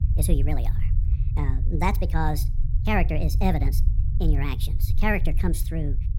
is who you really are uh, that's because character is evidence in your actions character comes through